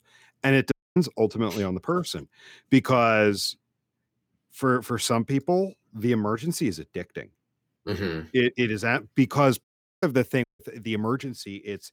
and it depends ultimately on the person, because for for some people, the emergency is addicting. Mm-hmm. It, it is that because of the thing with the emergency, it's